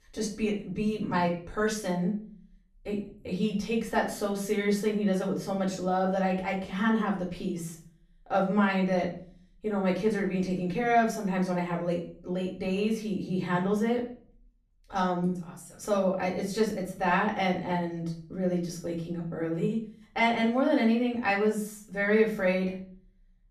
just be be my person. It, he takes that so seriously, and he does it with so much love that I, I can have the peace of mind that you know my kids are being taken care of. Sometimes when I have late late days, he he handles it. Um, That's awesome. So I, it's just it's that and and really just waking up early. And and more than anything, I was very afraid.